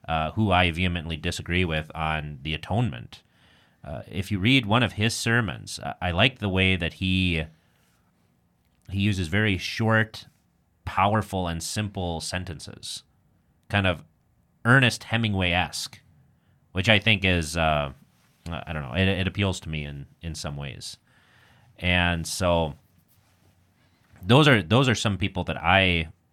Uh, who I vehemently disagree with on the atonement. Uh, if you read one of his sermons, I, I like the way that he he uses very short, powerful, and simple sentences, kind of Ernest Hemingway esque, which I think is uh, I don't know it, it appeals to me in in some ways. And so those are those are some people that I